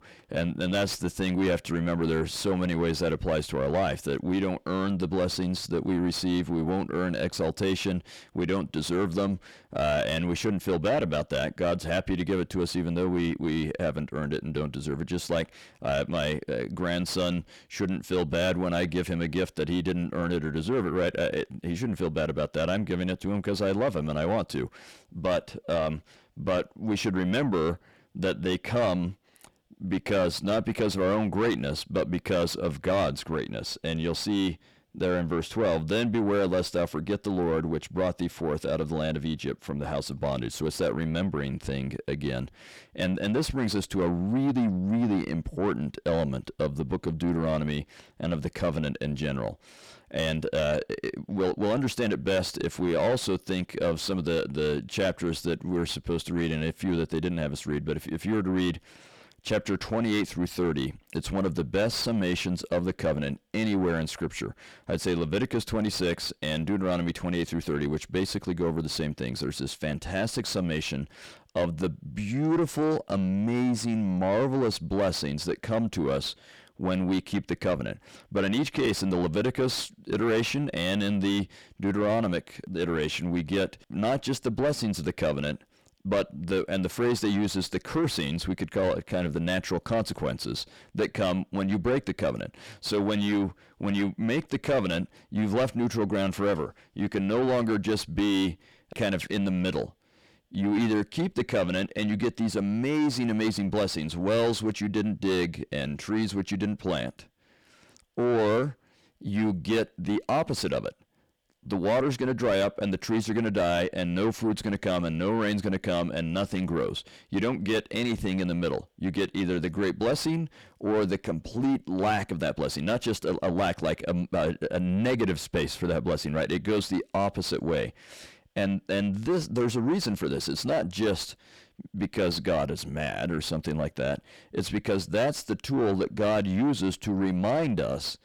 and and that's the thing we have to remember. There are so many ways that applies to our life that we don't earn the blessings that we receive. We won't earn exaltation. We don't deserve them, uh, and we shouldn't feel bad about that. God's happy to give it to us, even though we we haven't earned it and don't deserve it. Just like uh, my uh, grandson shouldn't feel bad when I give him a gift that he didn't earn it or deserve it. Right? I, it, he shouldn't feel bad about that. I'm giving it to him because I love him and I want to, but. Um, but we should remember that they come because not because of our own greatness but because of God's greatness and you'll see there in verse 12 then beware lest thou forget the lord which brought thee forth out of the land of egypt from the house of bondage so it's that remembering thing again and and this brings us to a really really important element of the book of deuteronomy and of the covenant in general and uh, it, we'll, we'll understand it best if we also think of some of the, the chapters that we're supposed to read and a few that they didn't have us read. But if, if you were to read chapter 28 through 30, it's one of the best summations of the covenant anywhere in Scripture. I'd say Leviticus 26 and Deuteronomy 28 through 30, which basically go over the same things. There's this fantastic summation of the beautiful, amazing, marvelous blessings that come to us when we keep the covenant. But in each case in the Leviticus iteration and in the Deuteronomic iteration we get not just the blessings of the covenant, but the and the phrase they use is the cursings, we could call it kind of the natural consequences that come when you break the covenant. So when you when you make the covenant, you've left neutral ground forever. You can no longer just be kind of in the middle. You either keep the covenant and you get these amazing, amazing blessings wells which you didn't dig and trees which you didn't plant, or you get the opposite of it. The water's going to dry up and the trees are going to die and no fruit's going to come and no rain's going to come and nothing grows. You don't get anything in the middle. You get either the great blessing or the complete lack of that blessing, not just a, a lack, like a, a negative space for that blessing, right? It goes the opposite way. And, and this there's a reason for this. It's not just because God is mad or something like that. It's because that's the tool that God uses to remind us